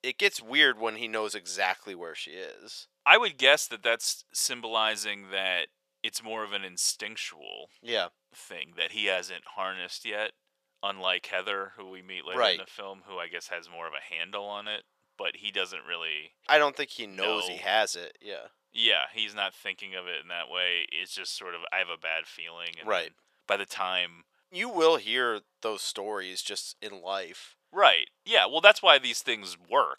it gets weird when he knows exactly where she is. I would guess that that's symbolizing that it's more of an instinctual yeah. thing that he hasn't harnessed yet. Unlike Heather, who we meet later like, right. in the film, who I guess has more of a handle on it, but he doesn't really. I don't think he knows know. he has it. Yeah. Yeah. He's not thinking of it in that way. It's just sort of, I have a bad feeling. And right. By the time you will hear those stories just in life. Right. Yeah, well that's why these things